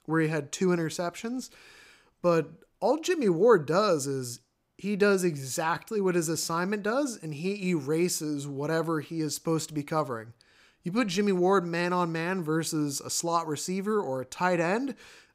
where he had two interceptions. But all Jimmy Ward does is. He does exactly what his assignment does, and he erases whatever he is supposed to be covering. You put Jimmy Ward man on man versus a slot receiver or a tight end,